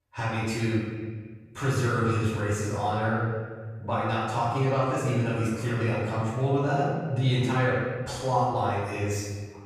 having to preserve his race's honor by not talking about this, even though he's clearly uncomfortable with that. The entire plot line is